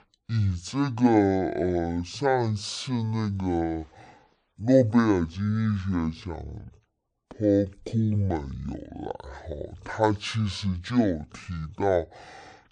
以这个呃上一次那个诺贝尔经济学奖 Paul Krugman 有来哈，他其实就有提到